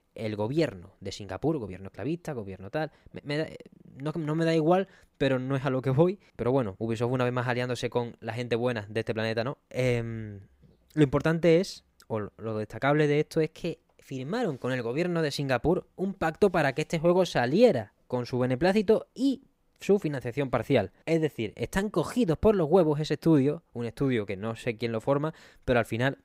el gobierno de Singapur, gobierno esclavista, gobierno tal. Me, me da, no, no me da igual, pero no es a lo que voy. Pero bueno, Ubisoft, una vez más aliándose con la gente buena de este planeta, ¿no? Eh, lo importante es, o lo destacable de esto, es que firmaron con el gobierno de Singapur un pacto para que este juego saliera con su beneplácito y su financiación parcial. Es decir, están cogidos por los huevos ese estudio, un estudio que no sé quién lo forma, pero al final